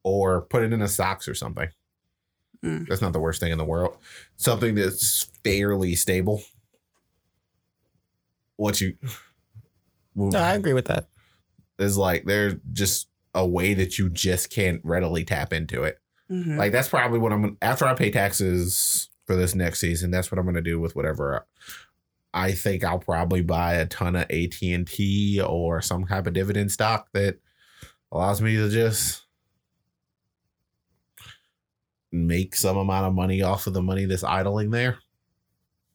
or put it in a socks or something. Mm. That's not the worst thing in the world. Something that's fairly stable. What you? No, I agree with that. Is like they're just a way that you just can't readily tap into it. Mm-hmm. Like that's probably what I'm gonna, after I pay taxes for this next season, that's what I'm gonna do with whatever. I, I think I'll probably buy a ton of AT&T or some type of dividend stock that allows me to just make some amount of money off of the money that's idling there.